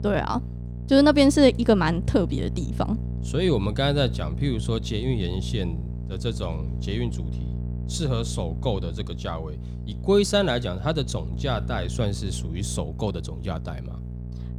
对啊，就是那边是一个蛮特别的地方。所以我们刚才在讲，譬如说捷运沿线的这种捷运主题适合首购的这个价位，以龟山来讲，它的总价带算是属于首购的总价带嘛